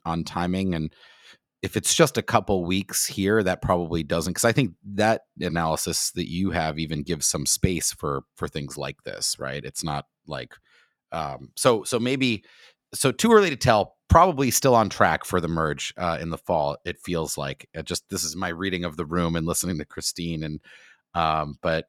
on timing and if it's just a couple weeks here that probably doesn't cuz i think that analysis that you have even gives some space for for things like this right it's not like um so so maybe so too early to tell probably still on track for the merge, uh, in the fall. It feels like it just, this is my reading of the room and listening to Christine. And, um, but